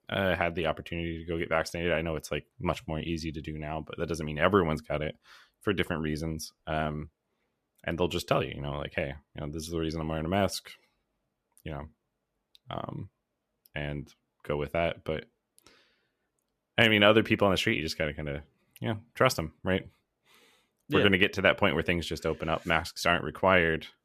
uh, had the opportunity to go get vaccinated. I know it's like much more easy to do now, but that doesn't mean everyone's got it for different reasons. Um and they'll just tell you, you know, like, hey, you know, this is the reason I'm wearing a mask, you know. Um, and go with that. But I mean other people on the street, you just gotta kinda, you yeah, know, trust them, right? we're yeah. going to get to that point where things just open up masks aren't required